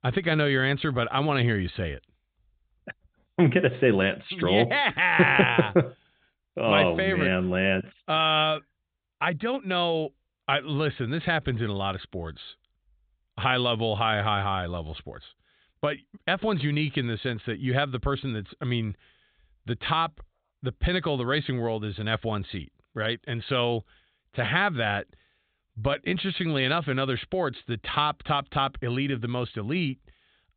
I think I know your answer, but I want to hear you say it. I'm gonna say Lance Stroll. Yeah. My oh, favorite. Man, Lance. Uh, I don't know I listen, this happens in a lot of sports. High level, high, high, high level sports. But F one's unique in the sense that you have the person that's I mean, the top the pinnacle of the racing world is an F one seat, right? And so to have that, but interestingly enough in other sports, the top, top, top elite of the most elite